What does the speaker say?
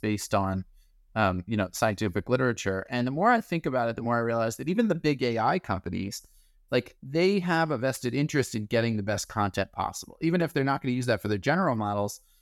based on um, you know, scientific literature? And the more I think about it, the more I realize that even the big AI companies, like they have a vested interest in getting the best content possible. Even if they're not going to use that for their general models,